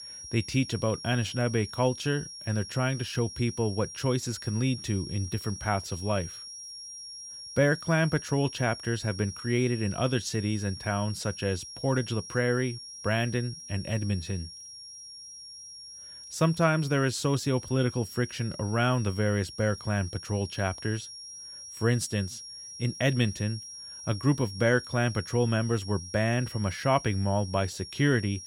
They teach about Anishinaabe culture and they're trying to show people what choices can lead to in different paths of life. Bear Clan Patrol chapters have been created in other cities and towns such as Portage La Prairie, Brandon, and Edmonton. Sometimes there is socio political friction around the various Bear Clan patrol chapters. For instance, in Edmonton, a group of Bear Clan patrol members were banned from a shopping mall by security